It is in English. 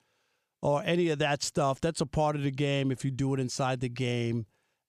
or any of that stuff. That's a part of the game if you do it inside the game.